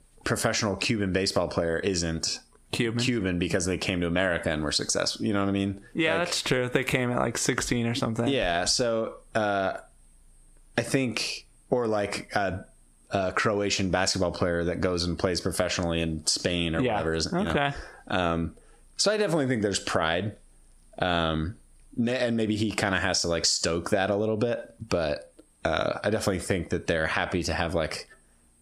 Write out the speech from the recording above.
professional cuban baseball player isn't cuban, cuban because they came to america and were successful you know what i mean yeah like, that's true they came at like 16 or something yeah so uh i think or like uh a uh, Croatian basketball player that goes and plays professionally in Spain or yeah. whatever. You know? Okay. Okay. Um, so I definitely think there's pride, um, and maybe he kind of has to like stoke that a little bit. But uh, I definitely think that they're happy to have like